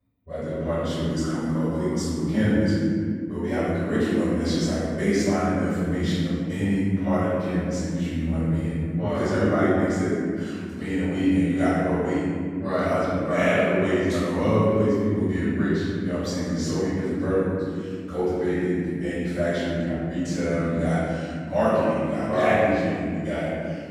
where i did a partnership with this company called cleveland school of cannabis where we have a curriculum that's just like a baseline of information of any part of the cannabis industry you want to be in wow. because everybody thinks that to be in a weed and you got to grow weed Right, and I was mad right. other ways, and I know other places people are getting rich. You know what I'm saying? Because there's so many different verticals cultivated. You can manufacture. it. You got retail. Mm-hmm. You got marketing. You got Prior. packaging. You got